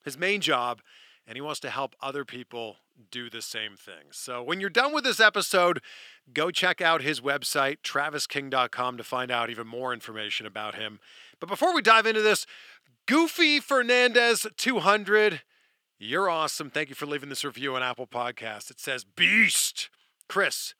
his main job and he wants to help other people do the same thing. So when you're done with this episode, go check out his website travisking.com to find out even more information about him. But before we dive into this, goofy fernandez 200 you're awesome. Thank you for leaving this review on Apple Podcast. It says beast. Chris